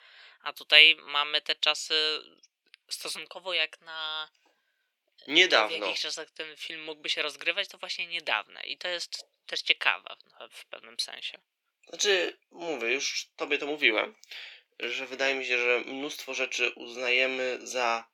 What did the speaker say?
A tutaj mamy te czasy stosunkowo jak na. niedawno. To w jakich czasach ten film mógłby się rozgrywać, to właśnie niedawne. I to jest też ciekawe w pewnym sensie. Znaczy, mówię, już Tobie to mówiłem. Że wydaje hmm. mi się, że mnóstwo rzeczy uznajemy za